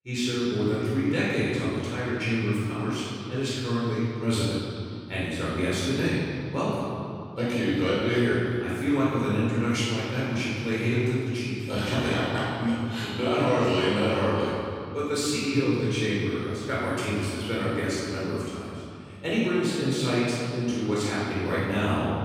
he served more than three decades on the Tyler Chamber of Commerce and is currently president. And he's our guest today. Welcome. Thank you. Glad to be here. I feel like with an introduction like that, we should play hail to the chief, don't you think? no, not that. hardly, not hardly. Well, the CEO of the chamber, uh, Scott Martinez, has been our guest a number of times, and he brings insight into what's happening right now